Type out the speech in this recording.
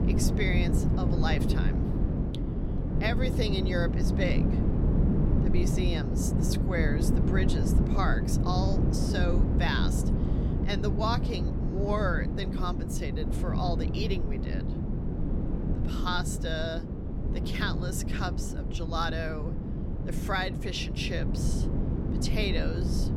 experience of a lifetime. Everything in Europe is big the museums, the squares, the bridges, the parks, all so vast. And the walking more than compensated for all the eating we did, the pasta. The countless cups of gelato, the fried fish and chips, potatoes,